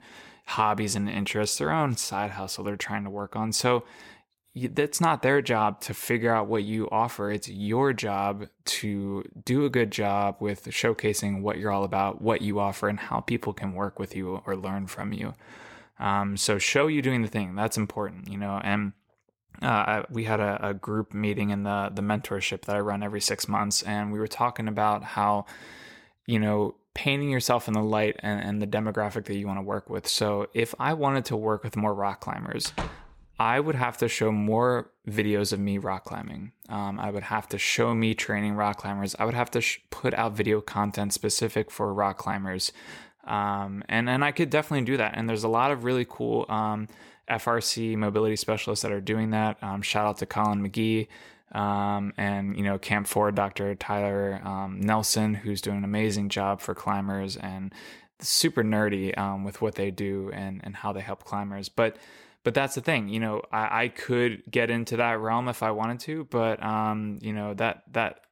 hobbies and interests, their own side hustle they're trying to work on. So that's not their job to figure out what you offer. It's your job to do a good job with showcasing what you're all about, what you offer, and how people can work with you or learn from you. Um, so show you doing the thing. That's important, you know. And uh, I, we had a, a group meeting in the the mentorship that I run every six months, and we were talking about how you know painting yourself in the light and, and the demographic that you want to work with. So if I wanted to work with more rock climbers. I would have to show more videos of me rock climbing. Um, I would have to show me training rock climbers. I would have to sh- put out video content specific for rock climbers, um, and and I could definitely do that. And there's a lot of really cool um, FRC mobility specialists that are doing that. Um, shout out to Colin McGee um, and you know Camp Ford Doctor Tyler um, Nelson, who's doing an amazing job for climbers and super nerdy um, with what they do and and how they help climbers, but. But that's the thing, you know. I, I could get into that realm if I wanted to, but um, you know that that